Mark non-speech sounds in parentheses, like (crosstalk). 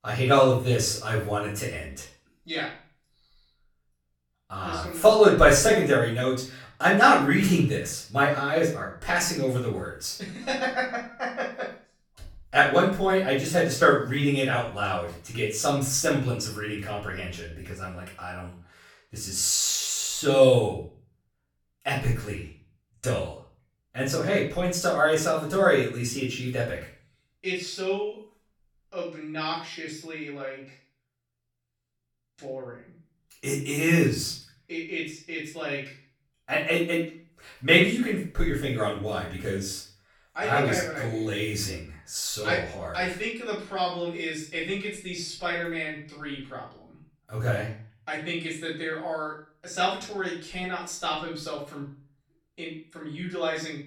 i hate all of this i want it to end yeah uh, followed sad. by secondary notes, I'm not reading this. My eyes are passing over the words (laughs) at one point, I just had to start reading it out loud to get some semblance of reading comprehension because I'm like, I don't this is so epically dull, and so hey, points to Ari Salvatore at least he achieved epic. It's so obnoxiously like boring. It is. It, it's it's like, it, it, it maybe you can put your finger on why because I, think I was I have an glazing idea. so I, hard. I think the problem is. I think it's the Spider-Man three problem. Okay. I think it's that there are Salvatore cannot stop himself from in from utilizing